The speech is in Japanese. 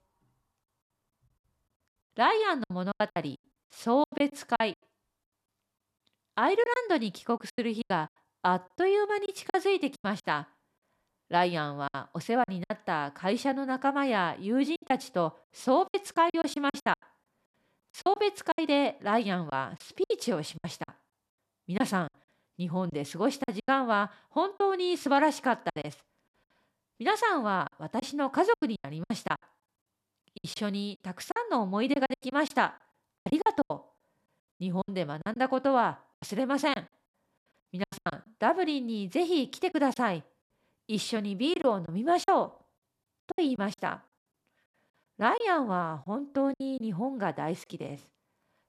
。ライアンの物語、送別会。アイルランドに帰国する日があっという間に近づいてきました。ライアンはお世話になった会社の仲間や友人たちと送別会をしました。送別会でライアンはスピーチをしました。皆さん、日本で過ごした時間は本当に素晴らしかったです。皆さんは私の家族になりました。一緒にたくさんの思い出ができました。ありがとう。日本で学んだことは忘れません。皆さん、ダブリンにぜひ来てください。一緒にビールを飲みましょう。と言いました。ライアンは本当に日本が大好きです